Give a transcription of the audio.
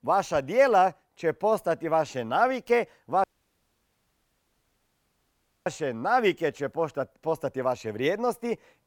vaša djela će postati vaše navike vaše navike će postati vaše vrijednosti